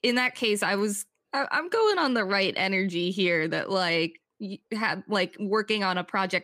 in that case, I was, I, I'm going on the right energy here that like, you have like working on a